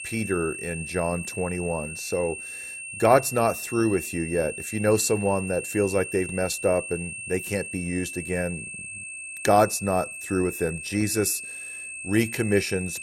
Peter in John 21. So, God's not through with you yet. If you know someone that feels like they've messed up and they can't be used again, God's not through with them. Jesus. Recommissions